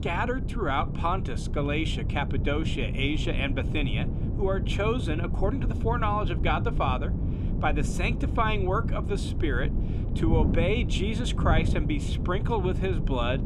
throughout Pontus, Galatia, Cappadocia, Asia, and Bithynia, who are chosen according to the foreknowledge of God the Father by the sanctifying work of the Spirit to obey Jesus Christ and be sprinkled with his blood,